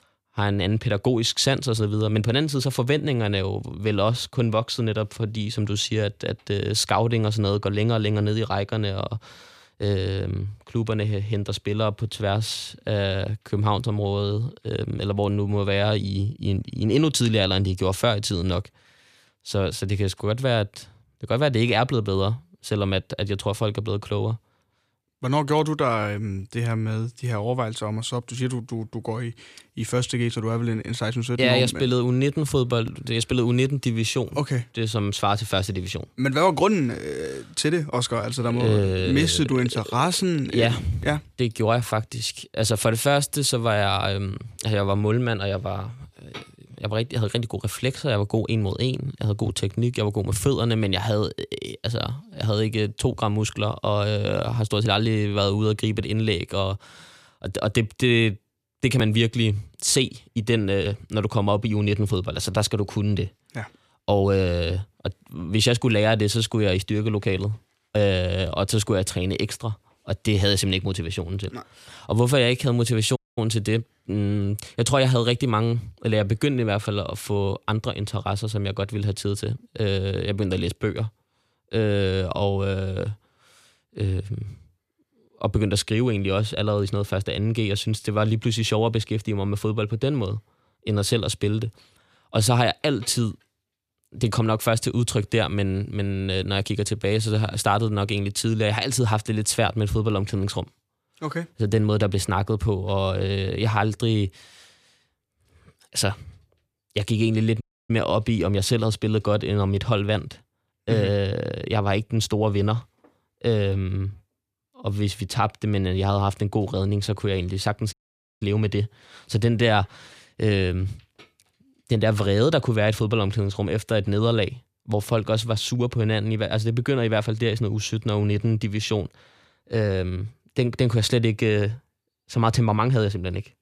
har en anden pædagogisk sans og så videre men på den anden side, så er forventningerne jo vel også kun vokset netop, fordi som du siger, at, at uh, scouting og sådan noget går længere og længere ned i rækkerne, og uh, klubberne henter spillere på tværs af Københavnsområdet, uh, eller hvor den nu må være i, i, en, i en endnu tidligere alder, end de gjorde før i tiden nok, så, så det kan sgu godt være at det kan godt være at det ikke er blevet bedre, selvom at, at jeg tror at folk er blevet klogere. Hvornår gjorde du da øhm, det her med de her overvejelser om at så op? du siger du du du går i i første gate, så du er vel en, en 16 17-årig. Ja, jeg, rum, jeg men... spillede U19 fodbold. Det jeg spillede U19 division. Okay. Det som svarer til første division. Men hvad var grunden øh, til det, Oscar? Altså der må øh, misse du interessen øh, øh, øh, ja, øh, ja, det gjorde jeg faktisk. Altså for det første så var jeg øh, jeg var målmand, og jeg var øh, jeg, var rigtig, jeg havde rigtig gode reflekser, jeg var god en mod en, jeg havde god teknik, jeg var god med fødderne, men jeg havde øh, altså, jeg havde ikke to gram muskler, og øh, har stort set aldrig været ude og gribe et indlæg. Og, og det, det, det kan man virkelig se, i den øh, når du kommer op i U19-fodbold, altså der skal du kunne det. Ja. Og, øh, og hvis jeg skulle lære det, så skulle jeg i styrkelokalet, øh, og så skulle jeg træne ekstra. Og det havde jeg simpelthen ikke motivationen til. Nej. Og hvorfor jeg ikke havde motivationen til det, jeg tror jeg havde rigtig mange. Eller jeg begyndte i hvert fald at få andre interesser, som jeg godt ville have tid til. Jeg begyndte at læse bøger. Og, og begyndte at skrive egentlig også allerede i sådan noget første 2G. Jeg synes, det var lige pludselig sjovere at beskæftige mig med fodbold på den måde, end at selv at spille det. Og så har jeg altid. Det kom nok først til udtryk der, men, men når jeg kigger tilbage, så startede det nok egentlig tidligere. Jeg har altid haft det lidt svært med et okay. så den måde, der blev snakket på. og øh, Jeg har aldrig... Altså... Jeg gik egentlig lidt mere op i, om jeg selv havde spillet godt, end om mit hold vandt. Mm-hmm. Øh, jeg var ikke den store vinder. Øh, og hvis vi tabte, men jeg havde haft en god redning, så kunne jeg egentlig sagtens leve med det. Så den der... Øh, den der vrede, der kunne være i et efter et nederlag hvor folk også var sure på hinanden. Altså det begynder i hvert fald der i sådan noget U17 og U19 division. Øhm, den, den kunne jeg slet ikke... så meget temperament havde jeg simpelthen ikke.